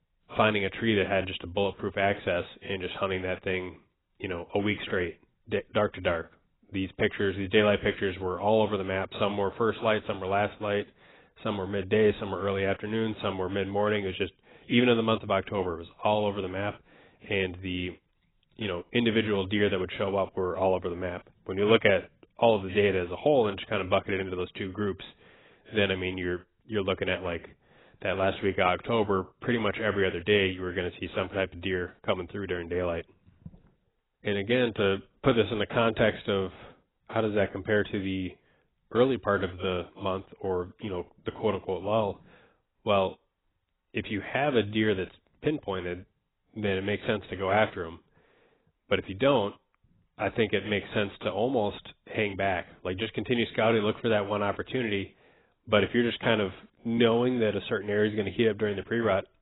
finding a tree that had just a bulletproof access and just hunting that thing, you know, a week straight, d- dark to dark. These pictures, these daylight pictures were all over the map, some were first light, some were last light, some were midday, some were early afternoon, some were mid-morning. It was just even in the month of October it was all over the map and the you know, individual deer that would show up were all over the map. When you look at all of the data as a whole and just kind of bucket it into those two groups, then I mean you're you're looking at like that last week october pretty much every other day you were going to see some type of deer coming through during daylight and again to put this in the context of how does that compare to the early part of the month or you know the quote unquote lull well if you have a deer that's pinpointed then it makes sense to go after them but if you don't i think it makes sense to almost hang back like just continue scouting look for that one opportunity but if you're just kind of knowing that a certain area is going to heat up during the pre-rut,